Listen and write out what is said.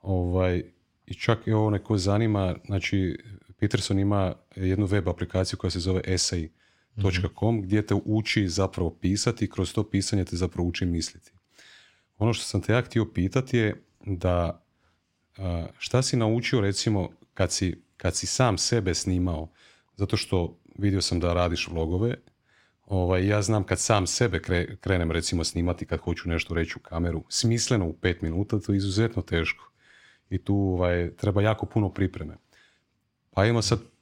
Ovaj, i čak i ovo neko zanima, znači Peterson ima jednu web aplikaciju koja se zove essay .com gdje te uči zapravo pisati i kroz to pisanje te zapravo uči misliti. Ono što sam te ja htio pitati je da šta si naučio recimo kad si, kad si, sam sebe snimao, zato što vidio sam da radiš vlogove, ovaj, ja znam kad sam sebe krenem recimo snimati kad hoću nešto reći u kameru, smisleno u pet minuta, to je izuzetno teško i tu ovaj, treba jako puno pripreme. Pa ajmo sad